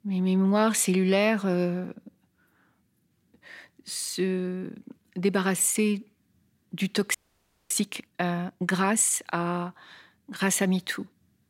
mes, mes mémoires cellulaires. Euh, se débarrasser du toxique euh, grâce à grâce à euh,